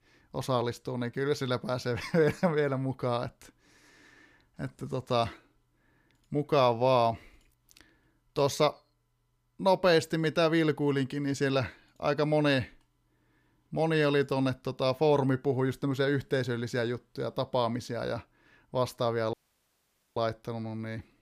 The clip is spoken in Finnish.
osallistuu, niin kyllä sillä pääsee vielä, vielä, vielä mukaan. Että, että tota, mukaan vaan tuossa nopeasti, mitä vilkuilinkin, niin siellä aika moni, moni oli tuonne tota, foorumi puhui just tämmöisiä yhteisöllisiä juttuja, tapaamisia ja vastaavia laittanut, niin,